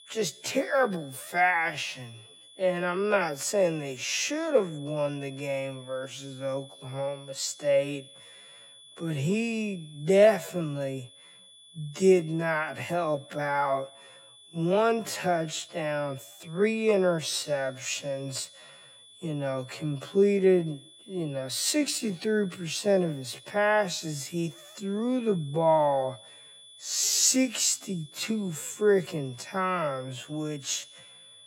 just terrible fashion and i'm not saying they should have won the game versus oklahoma state but he definitely did not help out one touchdown three interceptions you know completed you know 63% of his passes he threw the ball 62 freaking times which